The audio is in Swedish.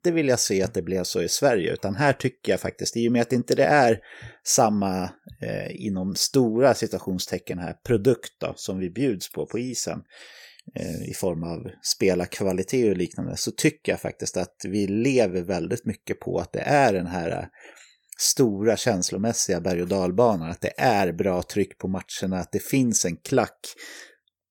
vilja se att det blev så i Sverige, utan här tycker jag faktiskt, i och med att inte det inte är samma, eh, inom stora situationstecken, här, produkter som vi bjuds på på isen eh, i form av spela kvalitet och liknande, så tycker jag faktiskt att vi lever väldigt mycket på att det är den här stora känslomässiga berg och dalbanor, att det är bra tryck på matcherna, att det finns en klack